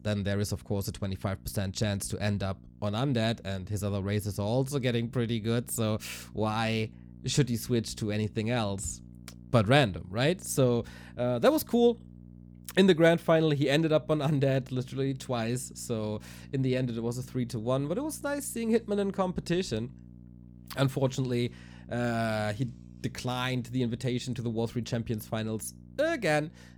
then there is of course a twenty-five percent chance to end up on Undead, and his other races are also getting pretty good. So why should he switch to anything else but random? Right. So uh, that was cool. In the grand final, he ended up on Undead literally twice. So, in the end, it was a three to one. But it was nice seeing Hitman in competition. Unfortunately, uh, he declined the invitation to the World 3 Champions finals again,